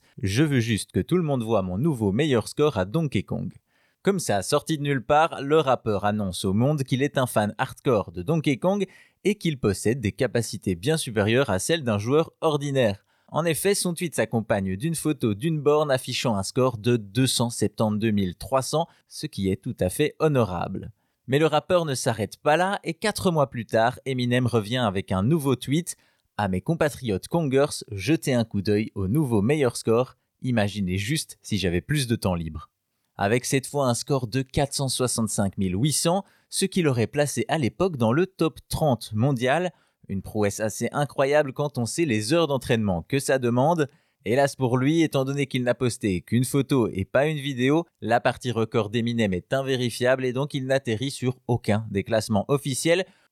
je veux juste que tout le monde voie mon nouveau meilleur score à Donkey Kong. Comme ça, sorti de nulle part, le rappeur annonce au monde qu'il est un fan hardcore de Donkey Kong et qu'il possède des capacités bien supérieures à celles d'un joueur ordinaire. En effet, son tweet s'accompagne d'une photo d'une borne affichant un score de 272 300, ce qui est tout à fait honorable. Mais le rapport ne s'arrête pas là et 4 mois plus tard, Eminem revient avec un nouveau tweet, à mes compatriotes Congers, jetez un coup d'œil au nouveau meilleur score, imaginez juste si j'avais plus de temps libre. Avec cette fois un score de 465 800, ce qui l'aurait placé à l'époque dans le top 30 mondial, une prouesse assez incroyable quand on sait les heures d'entraînement que ça demande. Hélas pour lui, étant donné qu'il n'a posté qu'une photo et pas une vidéo, la partie record d'Eminem est invérifiable et donc il n'atterrit sur aucun des classements officiels,